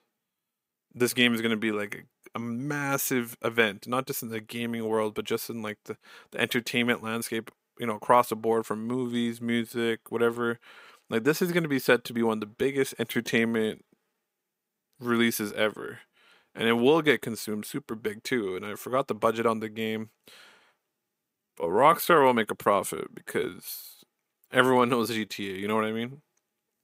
this game is going to be like a, a massive event not just in the gaming world but just in like the, the entertainment landscape you know across the board from movies music whatever like this is going to be set to be one of the biggest entertainment releases ever and it will get consumed super big too and i forgot the budget on the game but Rockstar will make a profit because everyone knows GTA, you know what I mean?